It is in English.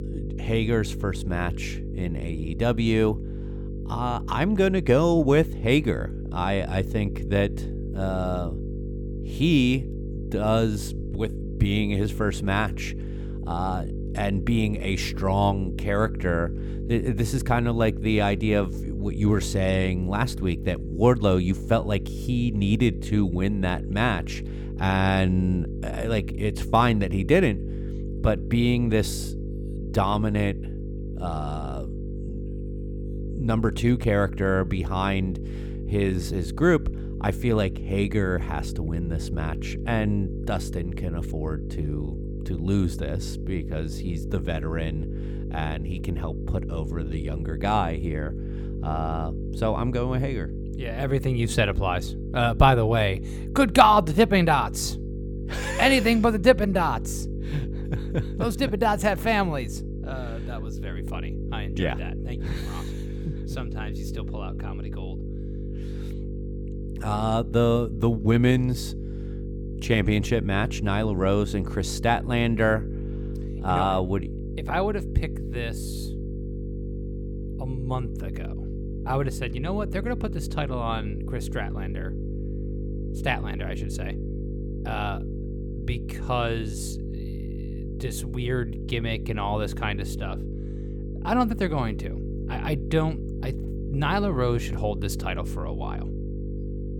Hager's first match in AEW. Uh, I'm going to go with Hager. I, I think that uh, he does with being his first match, uh, and being a strong character, this is kind of like the idea of what you were saying last week that Wardlow, you felt like he needed to win that match. and like it's fine that he didn't. But being this dominant uh, number two character behind his his group. I feel like Hager has to win this match, and Dustin can afford to, to lose this because he's the veteran, and he can help put over the younger guy here. Uh, so I'm going with Hager. Yeah, everything you've said applies. Uh, by the way, good God, the Dipping Dots! Anything but the Dipping Dots. Those Dipping Dots have families. Uh, that was very funny. I enjoyed yeah. that. Thank you, Rob. Sometimes you still pull out comedy gold. Uh, the the women's championship match, Nyla Rose and Chris Statlander. Uh, you know, would if I would have picked this a month ago, I would have said, you know what? They're going to put this title on Chris Statlander, Statlander, I should say, uh, because this weird gimmick and all this kind of stuff. I don't think they're going to. I, I don't. I Nyla Rose should hold this title for a while.